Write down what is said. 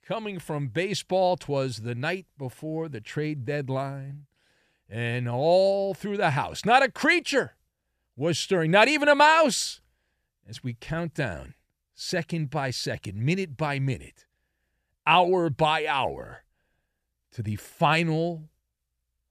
coming from baseball, t'was the night before the trade deadline. And all through the house, not a creature was stirring, not even a mouse. As we count down, second by second, minute by minute, hour by hour, to the final